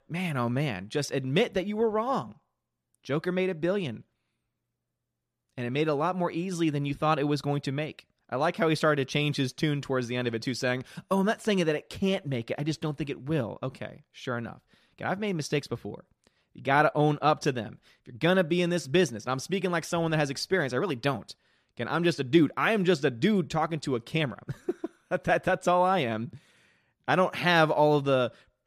man, oh, man, just admit that you were wrong. Joker made a billion. And it made it a lot more easily than you thought it was going to make. I like how he started to change his tune towards the end of it, too, saying, oh, I'm not saying that it can't make it. I just don't think it will. Okay, sure enough. God, I've made mistakes before. You got to own up to them. If you're going to be in this business, and I'm speaking like someone that has experience, I really don't. And i'm just a dude i am just a dude talking to a camera that, that, that's all i am i don't have all of the